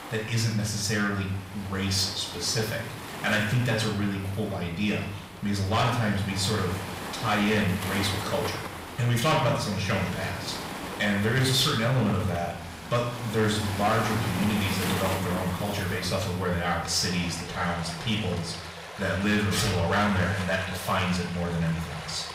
that isn't necessarily race specific. And I think that's a really cool idea because a lot of times we sort of tie in race with culture. And we've talked about this on the show in the past. And there is a certain element of that, but there's larger communities that develop their own culture based off of where they are the cities, the towns, the peoples that live and settle around there. And that defines it more than anything else